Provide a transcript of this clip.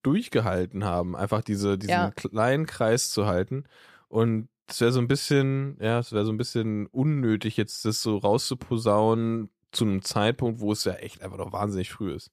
durchgehalten haben, einfach diesen diese ja. kleinen Kreis zu halten. Und es wäre so ein bisschen, ja, es wäre so ein bisschen unnötig, jetzt das so rauszuposaunen zu einem Zeitpunkt, wo es ja echt einfach noch wahnsinnig früh ist.